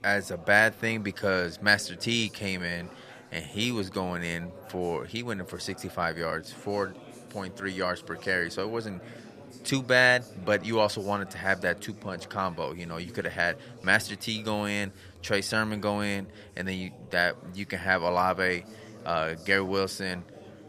as a bad thing because Master T came in and he was going in for he went in for sixty five yards, four point three yards per carry. So it wasn't too bad, but you also wanted to have that two punch combo. You know, you could have had Master T go in, Trey Sermon go in, and then you that you can have Olave, uh, Gary Wilson